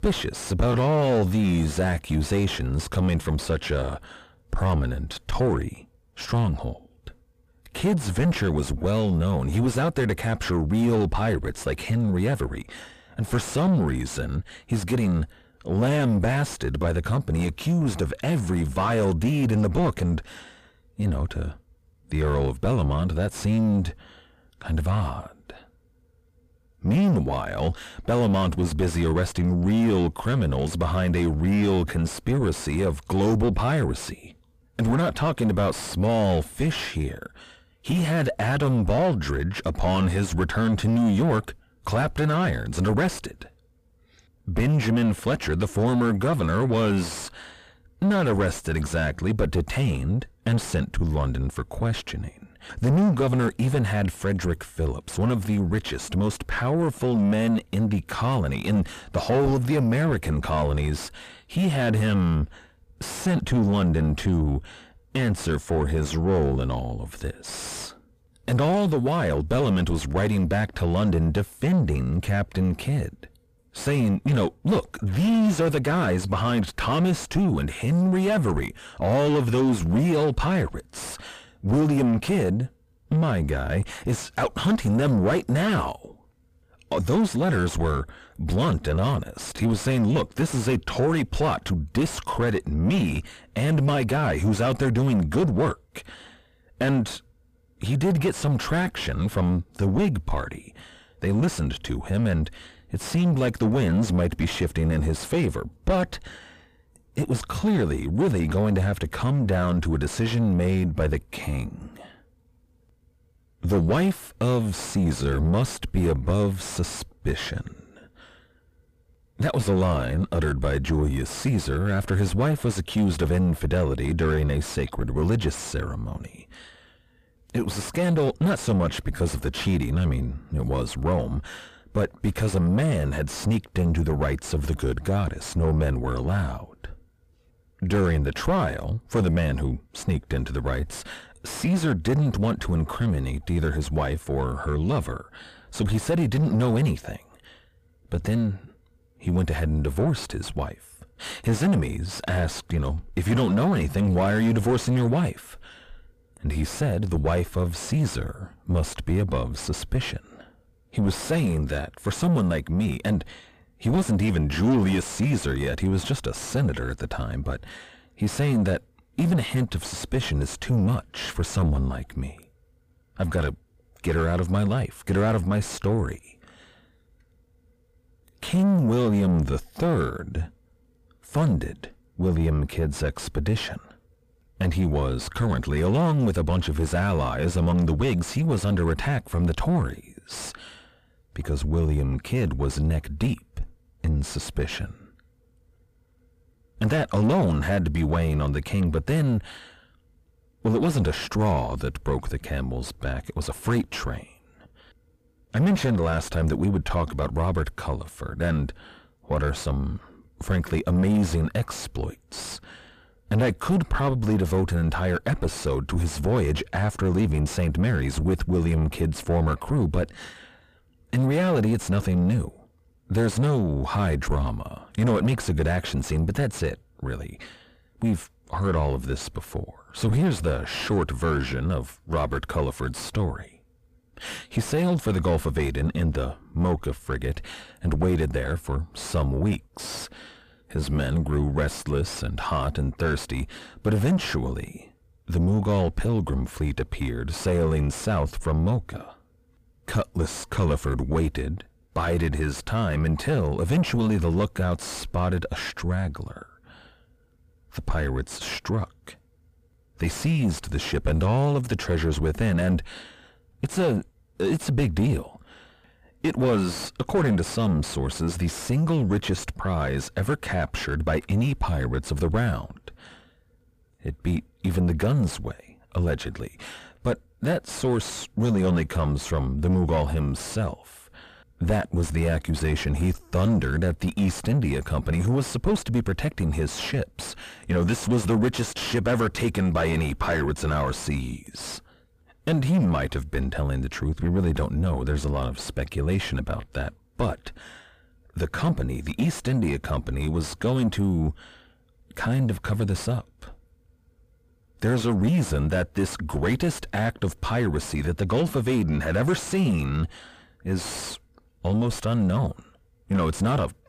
about all these accusations coming from such a prominent Tory. Stronghold. Kid's venture was well known. He was out there to capture real pirates like Henry Every, and for some reason, he's getting lambasted by the company, accused of every vile deed in the book, and, you know, to the Earl of Bellamont, that seemed kind of odd. Meanwhile, Bellamont was busy arresting real criminals behind a real conspiracy of global piracy and we're not talking about small fish here he had adam baldridge upon his return to new york clapped in irons and arrested benjamin fletcher the former governor was not arrested exactly but detained and sent to london for questioning the new governor even had frederick phillips one of the richest most powerful men in the colony in the whole of the american colonies he had him. Sent to London to answer for his role in all of this. And all the while, Bellamynt was writing back to London defending Captain Kidd, saying, You know, look, these are the guys behind Thomas Too and Henry Every, all of those real pirates. William Kidd, my guy, is out hunting them right now. Those letters were. Blunt and honest. He was saying, Look, this is a Tory plot to discredit me and my guy who's out there doing good work. And he did get some traction from the Whig party. They listened to him, and it seemed like the winds might be shifting in his favor. But it was clearly, really going to have to come down to a decision made by the king. The wife of Caesar must be above suspicion. That was a line uttered by Julius Caesar after his wife was accused of infidelity during a sacred religious ceremony. It was a scandal not so much because of the cheating I mean, it was Rome but because a man had sneaked into the rites of the good goddess. No men were allowed. During the trial, for the man who sneaked into the rites, Caesar didn't want to incriminate either his wife or her lover, so he said he didn't know anything. But then, he went ahead and divorced his wife. His enemies asked, you know, if you don't know anything, why are you divorcing your wife? And he said, the wife of Caesar must be above suspicion. He was saying that for someone like me, and he wasn't even Julius Caesar yet, he was just a senator at the time, but he's saying that even a hint of suspicion is too much for someone like me. I've got to get her out of my life, get her out of my story. King William III funded William Kidd's expedition, and he was currently, along with a bunch of his allies among the Whigs, he was under attack from the Tories, because William Kidd was neck deep in suspicion. And that alone had to be weighing on the king, but then, well, it wasn't a straw that broke the camel's back, it was a freight train. I mentioned last time that we would talk about Robert Culliford and what are some, frankly, amazing exploits. And I could probably devote an entire episode to his voyage after leaving St. Mary's with William Kidd's former crew, but in reality, it's nothing new. There's no high drama. You know, it makes a good action scene, but that's it, really. We've heard all of this before. So here's the short version of Robert Culliford's story. He sailed for the Gulf of Aden in the Mocha frigate and waited there for some weeks. His men grew restless and hot and thirsty, but eventually the Mughal Pilgrim Fleet appeared sailing south from Mocha. Cutlass Culliford waited, bided his time, until eventually the lookout spotted a straggler. The pirates struck. They seized the ship and all of the treasures within and it's a it's a big deal it was according to some sources the single richest prize ever captured by any pirates of the round it beat even the gun's way allegedly but that source really only comes from the mughal himself that was the accusation he thundered at the east india company who was supposed to be protecting his ships you know this was the richest ship ever taken by any pirates in our seas and he might have been telling the truth. We really don't know. There's a lot of speculation about that. But the company, the East India Company, was going to kind of cover this up. There's a reason that this greatest act of piracy that the Gulf of Aden had ever seen is almost unknown. You know, it's not a